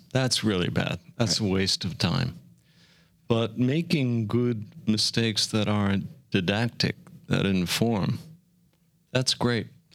That's really bad. That's right. a waste of time. But making good mistakes that are didactic, that inform, that's great.